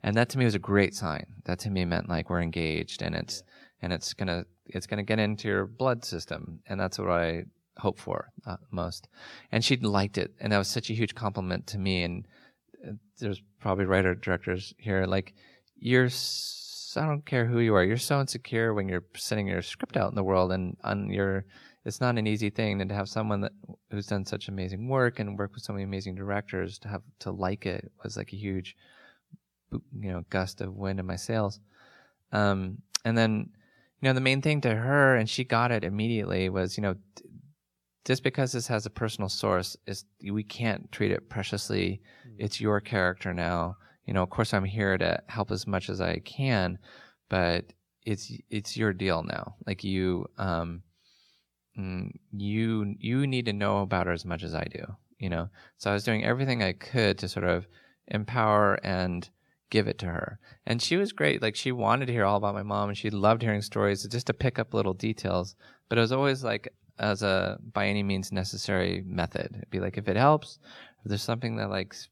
and that to me was a great sign. That to me meant like we're engaged and it's and it's gonna it's gonna get into your blood system, and that's what I hope for uh, most. And she liked it, and that was such a huge compliment to me and. There's probably writer directors here. Like, you're. So, I don't care who you are. You're so insecure when you're sending your script out in the world, and on your. It's not an easy thing, and to have someone that who's done such amazing work and worked with so many amazing directors to have to like it was like a huge, you know, gust of wind in my sails. Um, and then, you know, the main thing to her, and she got it immediately, was you know, just because this has a personal source, is we can't treat it preciously. It's your character now, you know, of course, I'm here to help as much as I can, but it's it's your deal now, like you um mm, you you need to know about her as much as I do, you know, so I was doing everything I could to sort of empower and give it to her, and she was great, like she wanted to hear all about my mom and she loved hearing stories just to pick up little details, but it was always like as a by any means necessary method, it'd be like if it helps. There's something that like